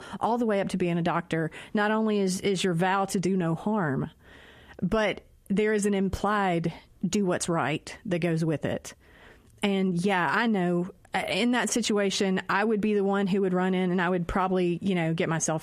all the way up to being a doctor, not only is is your vow to do no harm, but there is an implied do what's right that goes with it. And yeah, I know in that situation i would be the one who would run in and i would probably you know get myself